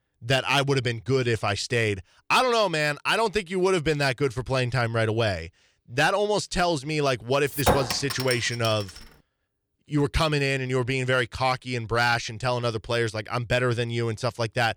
that I would have been good if I stayed. I don't know man. I don't think you would have been that good for playing time right away. That almost tells me, like, what if this was a situation of you were coming in and you were being very cocky and brash and telling other players, like, I'm better than you and stuff like that.